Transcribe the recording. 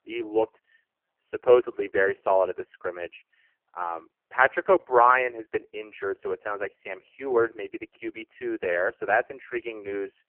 he looked supposedly very solid at the scrimmage. Um, Patrick O'Brien has been injured, so it sounds like Sam Heward may maybe the QB two there. So that's intriguing news